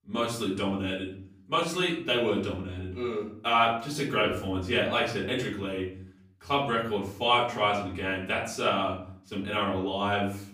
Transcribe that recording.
mostly dominated. Mostly, they were dominated. Mm. Uh, just a great performance. Yeah, like I said, Edric Lee, club record five tries in a game. That's uh, some NRL live